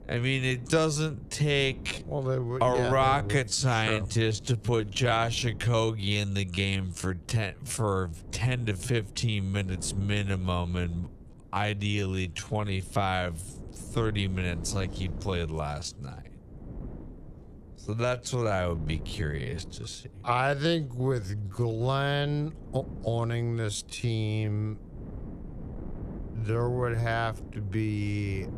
I mean it doesn't take well, they would, a yeah, rocket they would, scientist sure. to put Josh Akogi in the game for 10, for 10 to 15 minutes minimum and ideally 25 30 minutes like he played last night. So that's what I would be curious to see. I think with Glenn owning this team there would have to be